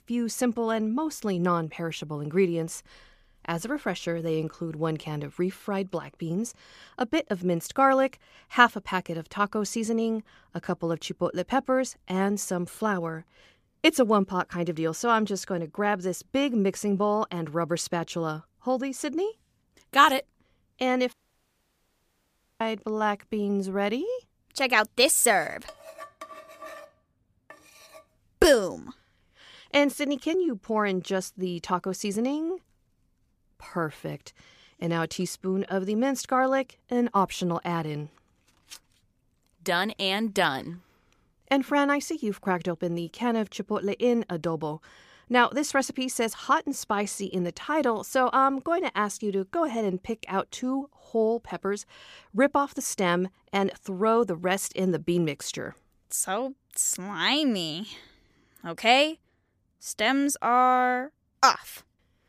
few simple and mostly non-perishable ingredients as a refresher they include one can of refried black beans a bit of minced garlic half a packet of taco seasoning a couple of chipotle peppers and some flour. it's a one pot kind of deal so i'm just going to grab this big mixing bowl and rubber spatula holdy sydney got it and if refried black beans ready. check out this serve. Boom! And Sydney, can you pour in just the taco seasoning? Perfect. And now a teaspoon of the minced garlic, an optional add in. Done and done. And Fran, I see you've cracked open the can of Chipotle in adobo. Now, this recipe says hot and spicy in the title, so I'm going to ask you to go ahead and pick out two whole peppers, rip off the stem, and throw the rest in the bean mixture. So slimy. Okay, stems are off.